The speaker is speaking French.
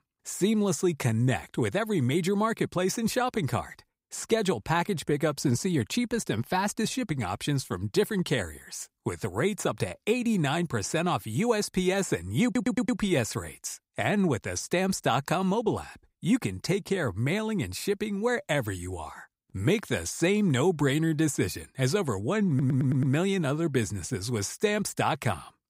seamlessly connect with every major marketplace and shopping cart. Schedule package pickups and see your cheapest and fastest shipping options from different carriers. With rates up to 89% off USPS and UPS rates. And with the Stamps.com mobile app, you can take care of mailing and shipping wherever you are. Make the same no brainer decision as over 1 million other businesses with Stamps.com.